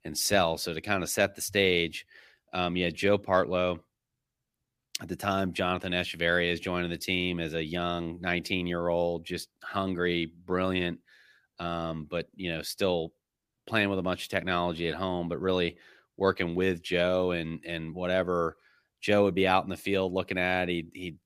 and sell. So to kind of set the stage, um, you had Joe Partlow at the time jonathan Echeverria is joining the team as a young 19 year old just hungry brilliant um, but you know still playing with a bunch of technology at home but really working with joe and and whatever joe would be out in the field looking at he'd, he'd